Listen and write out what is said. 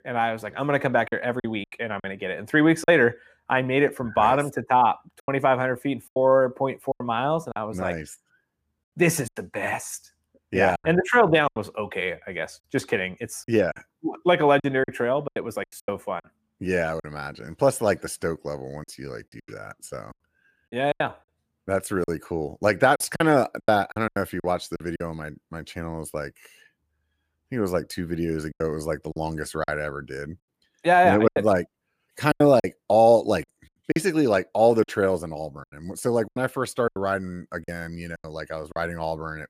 and i was like i'm gonna come back here every week and i'm gonna get it and three weeks later i made it from nice. bottom to top 2500 feet 4.4 miles and i was nice. like this is the best yeah. yeah and the trail down was okay i guess just kidding it's yeah like a legendary trail, but it was like so fun. Yeah, I would imagine. Plus, like the stoke level once you like do that. So, yeah, yeah, that's really cool. Like that's kind of that. I don't know if you watched the video on my my channel. It was like, I think it was like two videos ago. It was like the longest ride I ever did. Yeah, yeah, and it yeah, was like kind of like all like basically like all the trails in Auburn. And so like when I first started riding again, you know, like I was riding Auburn.